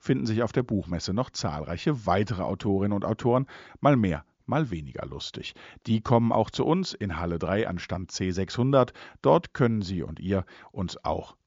finden sich auf der Buchmesse noch zahlreiche weitere Autorinnen und Autoren. Mal mehr. Mal weniger lustig. Die kommen auch zu uns in Halle 3 an Stand C600. Dort können Sie und ihr uns auch